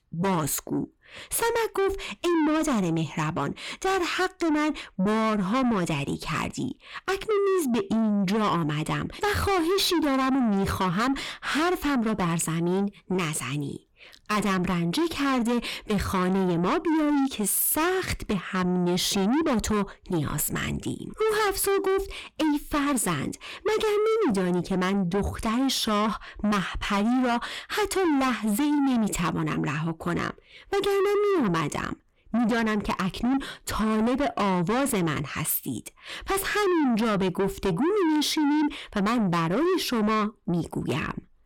بازگو. سمک گفت ای مادر مهربان در حق من بارها مادری کردی اکنون نیز به اینجا آمدم و خواهشی دارم و میخواهم حرفم را بر زمین نزنی قدم رنجه کرده به خانه ما بیایی که سخت به هم نشینی با تو نیازمندیم روح گفت ای فرزند مگر نمیدانی که من دختر شاه محپری را حتی لحظه ای نمیتوانم رها کنم وگرنه می آمدم. می دانم که اکنون طالب آواز من هستید. پس همین را به گفتگو می نشینیم و من برای شما میگویم